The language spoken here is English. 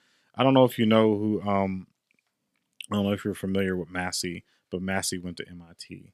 I don't know if you know who, um, I don't know if you're familiar with Massey, but Massey went to MIT,